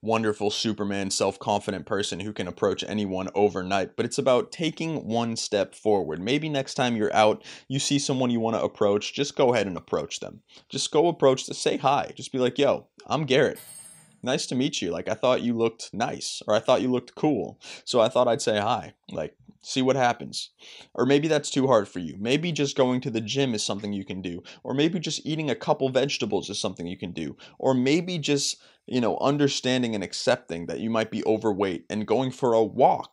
wonderful superman self-confident person who can approach anyone overnight but it's about taking one step forward maybe next time you're out you see someone you want to approach just go ahead and approach them just go approach to say hi just be like yo i'm garrett nice to meet you like i thought you looked nice or i thought you looked cool so i thought i'd say hi like see what happens or maybe that's too hard for you maybe just going to the gym is something you can do or maybe just eating a couple vegetables is something you can do or maybe just you know understanding and accepting that you might be overweight and going for a